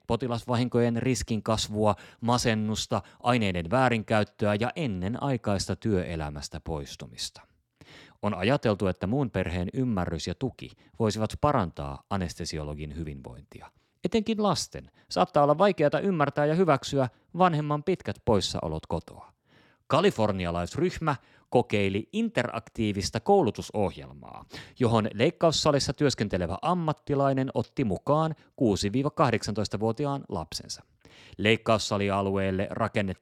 potilasvahinkojen riskin kasvua, masennusta, aineiden väärinkäyttöä ja ennen aikaista työelämästä poistumista. On ajateltu, että muun perheen ymmärrys ja tuki voisivat parantaa anestesiologin hyvinvointia. Etenkin lasten saattaa olla vaikeata ymmärtää ja hyväksyä vanhemman pitkät poissaolot kotoa. Kalifornialaisryhmä kokeili interaktiivista koulutusohjelmaa, johon leikkaussalissa työskentelevä ammattilainen otti mukaan 6-18-vuotiaan lapsensa. Leikkaussalialueelle